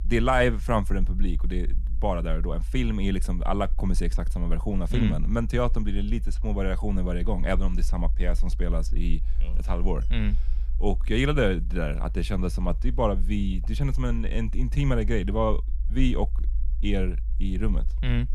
det är live framför en publik och det är bara där och då. En film är liksom, alla kommer se exakt samma version av filmen, mm. men teatern blir det lite små variationer varje gång, även om det är samma pjäs som spelas i mm. ett halvår. Mm. Och jag gillade det där, att det kändes som, att det är bara vi, det kändes som en, en intimare grej. Det var, vi och er i rummet.